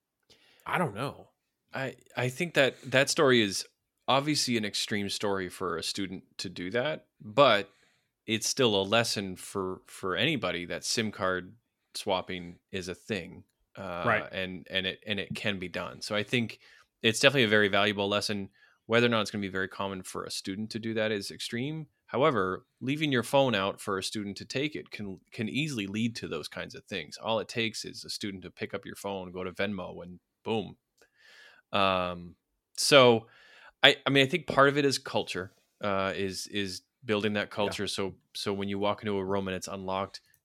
I don't know. I, I think that that story is obviously an extreme story for a student to do that, but it's still a lesson for, for anybody that sim card swapping is a thing uh right. and and it and it can be done. So I think it's definitely a very valuable lesson whether or not it's going to be very common for a student to do that is extreme. However, leaving your phone out for a student to take it can can easily lead to those kinds of things. All it takes is a student to pick up your phone, go to Venmo, and boom. Um so I I mean I think part of it is culture uh is is building that culture yeah. so so when you walk into a room and it's unlocked,